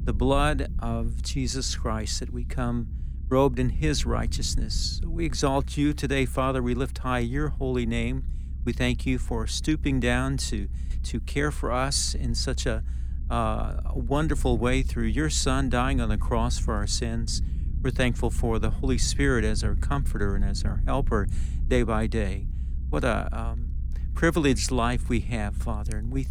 the blood of Jesus Christ that we come robed in His righteousness. We exalt You today, Father. We lift high Your holy name. We thank You for stooping down to to care for us in such a, uh, a wonderful way through Your Son dying on the cross for our sins. We're thankful for the Holy Spirit as our comforter and as our helper day by day. What a um, Privileged life we have, Father, and we